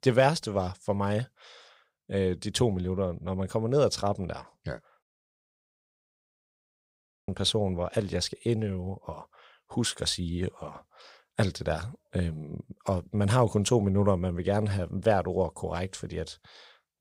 det værste var for mig de to minutter, når man kommer ned ad trappen der, ja. sådan en person, hvor alt jeg skal indøve og huske at sige og alt det der, øh, og man har jo kun to minutter, og man vil gerne have hvert ord korrekt, fordi at